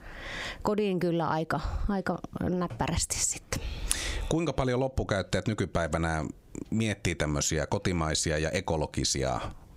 kodin, kyllä aika, aika näppärästi sitten. Kuinka paljon loppukäyttäjät nykypäivänä miettii tämmöisiä kotimaisia ja ekologisia